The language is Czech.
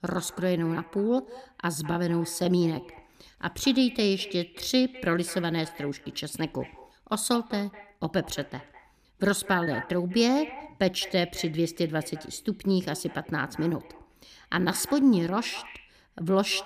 rozkrojenou na půl a zbavenou semínek. A přidejte ještě tři prolisované stroužky česneku. Osolte, opepřete. V troubě pečte při 220 stupních asi 15 minut. A na spodní rošt